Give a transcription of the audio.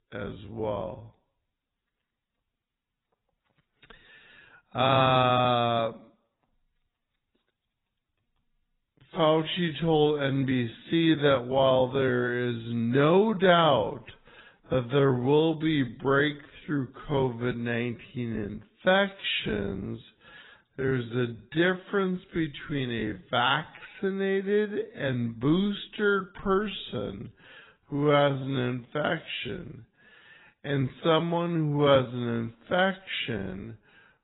as well. Uh, Fauci told NBC that while there is no doubt that there will be breakthrough COVID-19 infections, there's a difference between a vaccinated and boosted person who has an infection and someone who has an infection